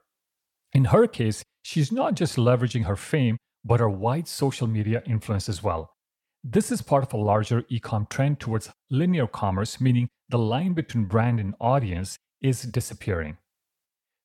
In her case, she's not just leveraging her fame, but her wide social media influence as well. This is part of a larger e-com trend towards linear commerce, meaning the line between brand and audience is disappearing.